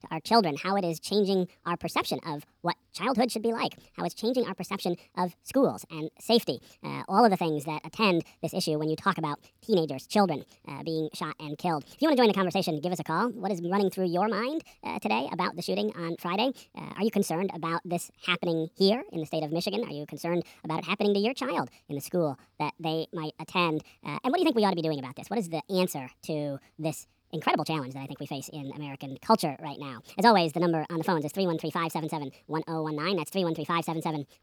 to our children how it is changing our perception of what childhood should be like how it's changing our perception of schools and safety uh, all of the things that attend this issue when you talk about Teenagers, children uh, being shot and killed. If you want to join the conversation, give us a call. What is running through your mind uh, today about the shooting on Friday? Uh, are you concerned about this happening here in the state of Michigan? Are you concerned about it happening to your child in the school that they might attend? Uh, and what do you think we ought to be doing about this? What is the answer to this? Incredible challenge that I think we face in American culture right now. As always, the number on the phones is three one three five seven seven one zero one nine. That's three one three five seven seven